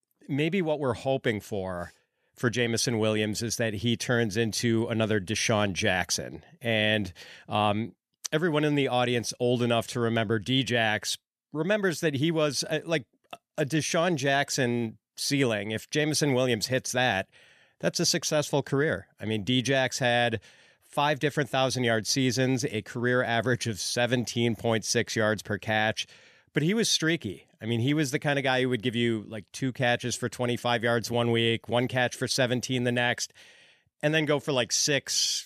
maybe what we're hoping for for Jamison Williams is that he turns into another Deshaun Jackson. And um everyone in the audience old enough to remember Djax remembers that he was like a Deshaun Jackson ceiling. If Jameson Williams hits that, that's a successful career. I mean, DJax had five different 1000-yard seasons, a career average of 17.6 yards per catch, but he was streaky. I mean, he was the kind of guy who would give you like two catches for 25 yards one week, one catch for 17 the next, and then go for like six